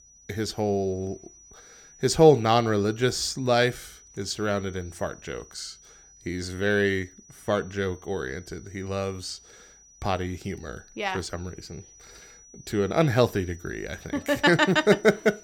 his whole his whole non-religious life is surrounded in fart jokes. He's very fart joke oriented. He loves potty humor yeah. for some reason, to an unhealthy degree. I think.